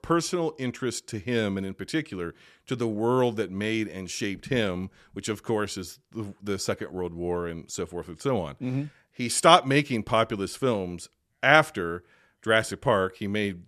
personal interest to him and in particular to the world that made and shaped him, which of course is the, the Second World War and so forth and so on. Mm-hmm. He stopped making populist films after. Jurassic Park. He made